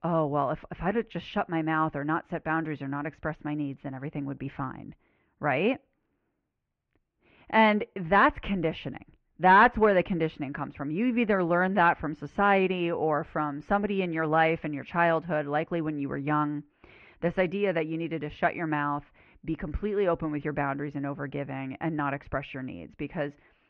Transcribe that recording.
oh, well, if, if I'd just shut my mouth or not set boundaries or not express my needs, then everything would be fine. Right. And that's conditioning. That's where the conditioning comes from. You've either learned that from society or from somebody in your life and your childhood, likely when you were young, this idea that you needed to shut your mouth, be completely open with your boundaries and overgiving, and not express your needs, because